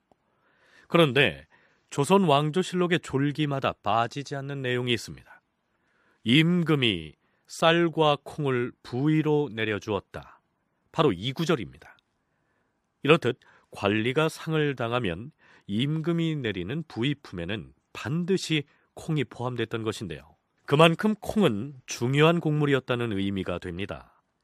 그런데, 조선 왕조 실록의 졸기마다 빠지지 않는 내용이 있습니다. 임금이 쌀과 콩을 부위로 내려주었다. 바로 이 구절입니다. 이렇듯 관리가 상을 당하면 임금이 내리는 부위 품에는 반드시 콩이 포함됐던 것인데요. 그만큼 콩은 중요한 곡물이었다는 의미가 됩니다.